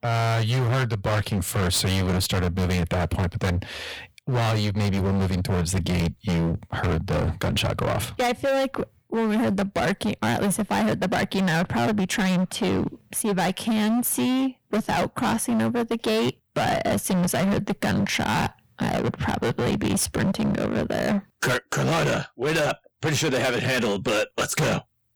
you heard the barking first, so you would have started moving at that point, but then while you maybe were moving towards the gate you heard the gunshot go off yeah I feel like when we heard the barking or at least if I heard the barking I would probably be trying to see if I can see without crossing over the gate but as soon as I heard the gunshot I would probably be sprinting over there Carlotta wait up pretty sure they have it handled but let's go